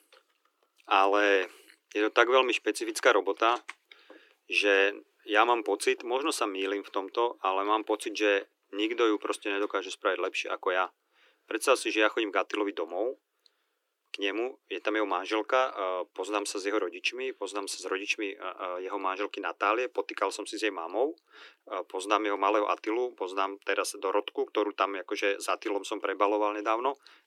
ale je to tak veľmi špecifická robota, že ja mám pocit, možno sa mýlim v tomto, ale mám pocit, že nikto ju proste nedokáže spraviť lepšie ako ja. Predstav si, že ja chodím k Atilovi domov, k nemu, je tam jeho manželka, poznám sa s jeho rodičmi, poznám sa s rodičmi jeho manželky Natálie, potýkal som si s jej mamou, poznám jeho malého Atilu, poznám teraz Dorotku, ktorú tam akože s Atilom som prebaloval nedávno